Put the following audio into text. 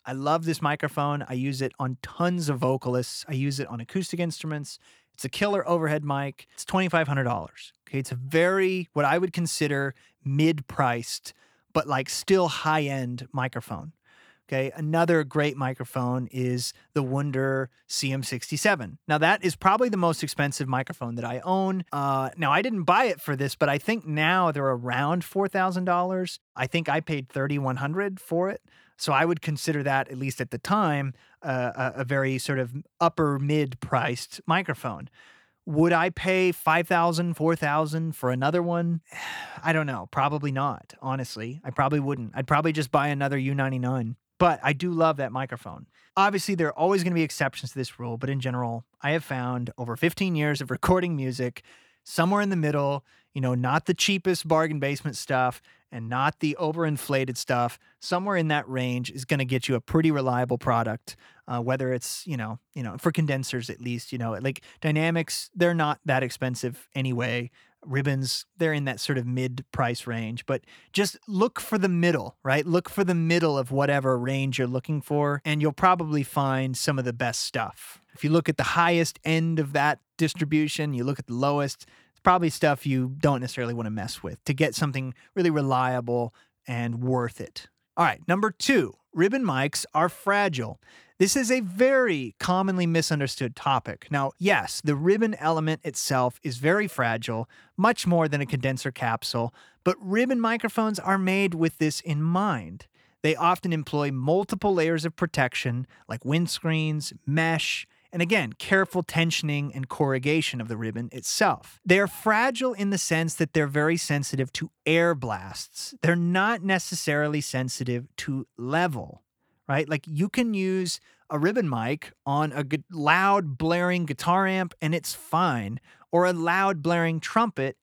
I love this microphone. I use it on tons of vocalists, I use it on acoustic instruments. It's a killer overhead mic. It's $2,500. Okay. It's a very, what I would consider mid priced, but like still high end microphone okay, another great microphone is the wunder cm67. now, that is probably the most expensive microphone that i own. Uh, now, i didn't buy it for this, but i think now they're around $4,000. i think i paid $3,100 for it, so i would consider that, at least at the time, uh, a, a very sort of upper mid-priced microphone. would i pay $5,000, $4,000 for another one? i don't know. probably not, honestly. i probably wouldn't. i'd probably just buy another u-99 but i do love that microphone obviously there are always going to be exceptions to this rule but in general i have found over 15 years of recording music somewhere in the middle you know not the cheapest bargain basement stuff and not the overinflated stuff somewhere in that range is going to get you a pretty reliable product,, uh, whether it's, you know, you know, for condensers at least, you know, like dynamics, they're not that expensive anyway. Ribbons, they're in that sort of mid price range. But just look for the middle, right? Look for the middle of whatever range you're looking for, and you'll probably find some of the best stuff. If you look at the highest end of that distribution, you look at the lowest, Probably stuff you don't necessarily want to mess with to get something really reliable and worth it. All right, number two, ribbon mics are fragile. This is a very commonly misunderstood topic. Now, yes, the ribbon element itself is very fragile, much more than a condenser capsule, but ribbon microphones are made with this in mind. They often employ multiple layers of protection like windscreens, mesh. And again, careful tensioning and corrugation of the ribbon itself. They're fragile in the sense that they're very sensitive to air blasts. They're not necessarily sensitive to level, right? Like you can use a ribbon mic on a g- loud blaring guitar amp and it's fine, or a loud blaring trumpet